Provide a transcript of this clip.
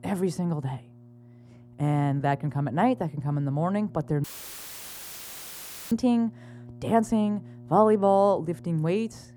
every single day. And that can come at night, that can come in the morning, but there painting, dancing, volleyball, lifting weights,